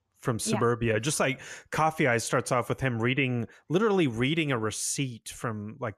from suburbia yeah. just like coffee eyes starts off with him reading literally reading a receipt from